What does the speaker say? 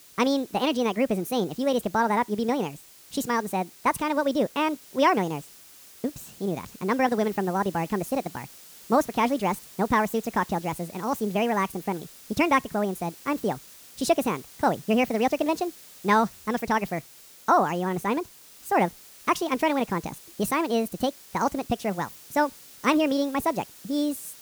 I mean, the energy in that group is insane. If you ladies could bottle that up, you'd be millionaires. She smiled and said, That's kind of what we do, and we are millionaires. Oops, he knew that. A number of the women from the lobby bar had come to sit at the bar. Most were casually dressed, no power suits or cocktail dresses, and all seemed very relaxed and friendly. He turned back to Chloe and said, I'm Theo. She shook his hand. Chloe, you're here for the Realtor Convention? No, I'm a photographer. Oh, are you on an assignment? Sort of. Actually, I'm trying to win a contest. The assignment is to take the ultimate picture of wealth. So I'm here meeting my subject. He's